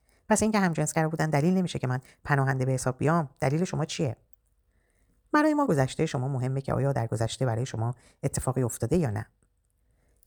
پس اینکه هم جنس بودن دلیل نمیشه که من پناهنده به حساب بیام دلیل شما چیه؟ برای ما گذشته شما مهمه که آیا در گذشته برای شما اتفاقی افتاده یا نه؟